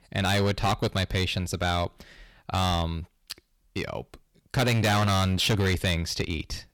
and I would talk with my patients about, um, you know, cutting down on sugary things to eat